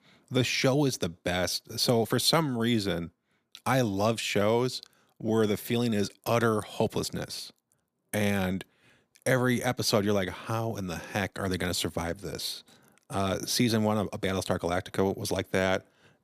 the show is the best. So for some reason, I love shows where the feeling is utter hopelessness, and every episode you're like, how in the heck are they going to survive this? Uh, season one of Battlestar Galactica was like that.